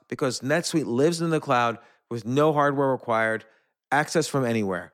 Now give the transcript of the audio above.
because NetSuite lives in the cloud with no hardware required, access from anywhere.